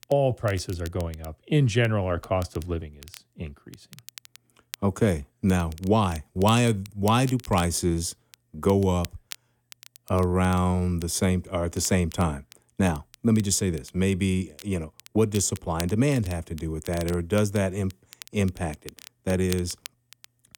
all prices are going up in general our cost of living is increasing okay now why why why do prices go up around the same or at the same time now let me just say this maybe you know what does supply and demand have to do with that, or does that Im- impact it? That is,